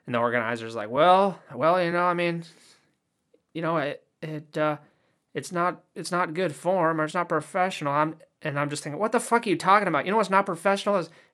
And the organizer's like, well, well, you know, I mean, you know, it, it uh, it's not, it's not good form or it's not professional. I'm and I'm just thinking, what the fuck are you talking about? You know, what's not professional is